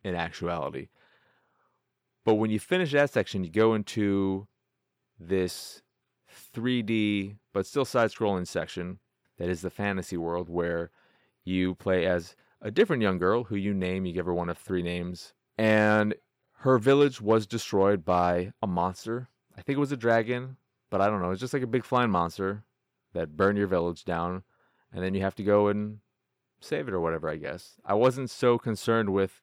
in actuality but when you finish that section, you go into this 3D, but still side-scrolling section that is the fantasy world where you play as a different young girl who you name, you give her one of three names. And her village was destroyed by a monster. I think it was a dragon, but I don't know. It's just like a big flying monster that burned your village down, and then you have to go and save it or whatever, I guess. I wasn't so concerned with